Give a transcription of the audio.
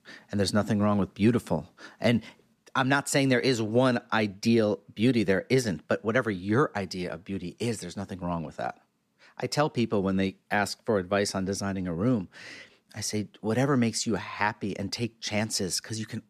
and there's nothing wrong with beautiful. And I'm not saying there is one ideal beauty, there isn't, but whatever your idea of beauty is, there's nothing wrong with that. I tell people when they ask for advice on designing a room, I say, whatever makes you happy and take chances because you can